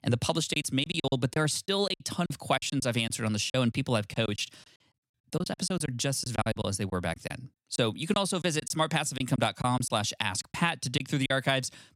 and the published dates may be old but there are still a ton of questions i've answered on the show and people i've coached those episodes are just as valuable as they were back then so you can also visit smartpassiveincome.com slash ask pat to dig through the archives